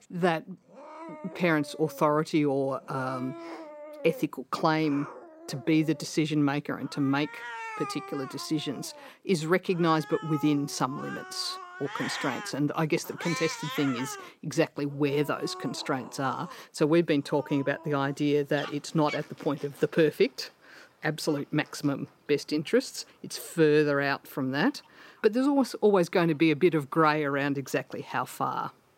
That parents' authority or. Um, Ethical claim to be the decision maker and to make particular decisions is recognised but within some limits or constraints. And I guess the contested thing is exactly where those constraints are. So we've been talking about the idea that it's not at the point of the perfect absolute maximum best interests, it's further out from that. But there's always going to be a bit of grey around exactly how far